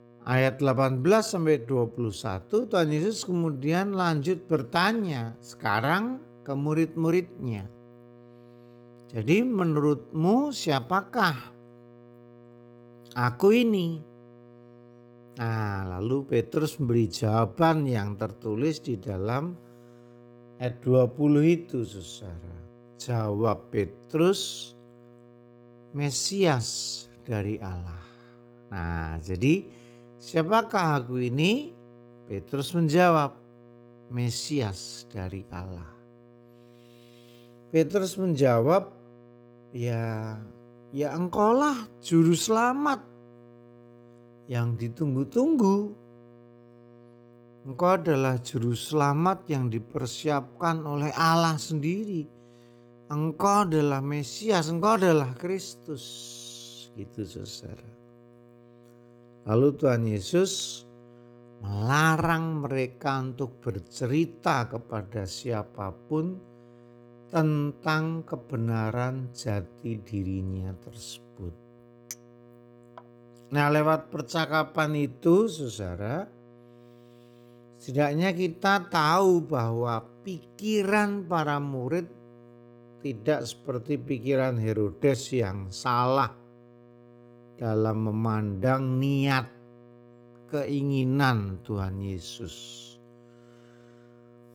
ayat 18-21 Tuhan Yesus kemudian lanjut bertanya sekarang ke murid-muridnya jadi menurutmu Siapakah aku ini Nah lalu Petrus memberi jawaban yang tertulis di dalam dua 20 itu sesara Jawab Petrus Mesias dari Allah Nah jadi siapakah aku ini? Petrus menjawab Mesias dari Allah Petrus menjawab Ya, ya engkau lah juru selamat Yang ditunggu-tunggu Engkau adalah juru selamat yang dipersiapkan oleh Allah sendiri Engkau adalah Mesias, engkau adalah Kristus Gitu sesara Lalu Tuhan Yesus melarang mereka untuk bercerita kepada siapapun tentang kebenaran jati dirinya tersebut. Nah, lewat percakapan itu Saudara, setidaknya kita tahu bahwa pikiran para murid tidak seperti pikiran Herodes yang salah dalam memandang niat keinginan Tuhan Yesus.